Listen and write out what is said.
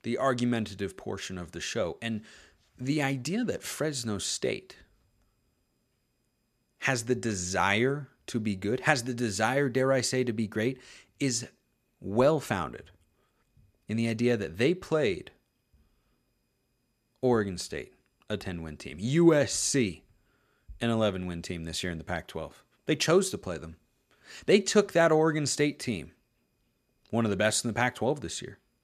the argumentative portion of the show. And the idea that Fresno State has the desire to be good, has the desire, dare I say, to be great, is well founded in the idea that they played Oregon State, a 10 win team, USC, an 11 win team this year in the Pac 12. They chose to play them, they took that Oregon State team. One of the best in the Pac 12 this year.